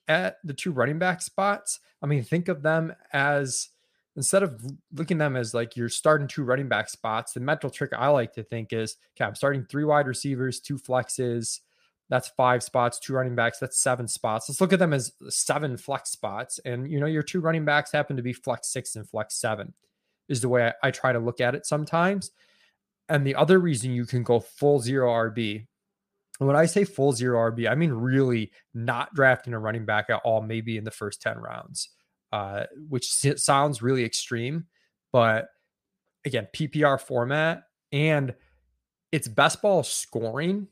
at the two running back spots, I mean, think of them as instead of looking at them as like you're starting two running back spots, the mental trick I like to think is okay, I'm starting three wide receivers, two flexes. That's five spots, two running backs, that's seven spots. Let's look at them as seven flex spots. And, you know, your two running backs happen to be flex six and flex seven, is the way I, I try to look at it sometimes. And the other reason you can go full zero RB, and when I say full zero RB, I mean really not drafting a running back at all, maybe in the first 10 rounds, uh, which sounds really extreme. But again, PPR format and it's best ball scoring